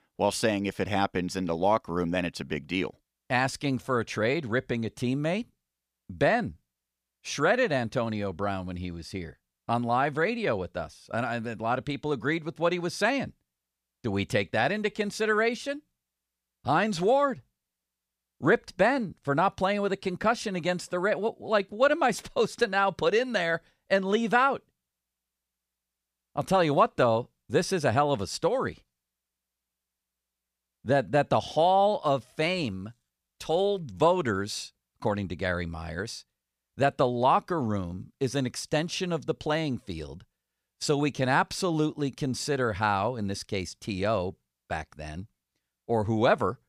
while saying if it happens in the locker room, then it's a big deal? Asking for a trade, ripping a teammate? Ben shredded Antonio Brown when he was here on live radio with us. And I, a lot of people agreed with what he was saying. Do we take that into consideration? Heinz Ward. Ripped Ben for not playing with a concussion against the Red. Ra- like, what am I supposed to now put in there and leave out? I'll tell you what, though. This is a hell of a story. That that the Hall of Fame told voters, according to Gary Myers, that the locker room is an extension of the playing field. So we can absolutely consider how, in this case, T.O. back then, or whoever.